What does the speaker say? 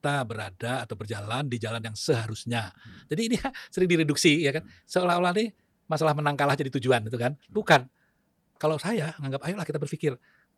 berada atau berjalan di jalan yang seharusnya? Hmm. Jadi ini ha, sering direduksi, ya kan? Hmm. Seolah-olah nih masalah menang kalah jadi tujuan, itu kan? Hmm. Bukan. Kalau saya menganggap, ayolah kita berpikir